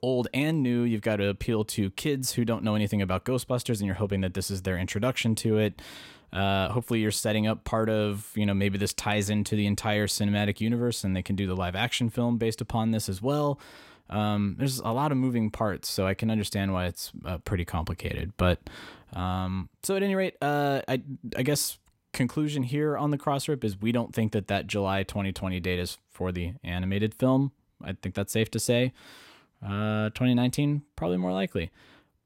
old and new. You've got to appeal to kids who don't know anything about Ghostbusters, and you're hoping that this is their introduction to it. Uh, hopefully, you're setting up part of you know maybe this ties into the entire cinematic universe, and they can do the live action film based upon this as well. Um, there's a lot of moving parts so i can understand why it's uh, pretty complicated but um, so at any rate uh, i I guess conclusion here on the crossrip is we don't think that that july 2020 date is for the animated film i think that's safe to say uh, 2019 probably more likely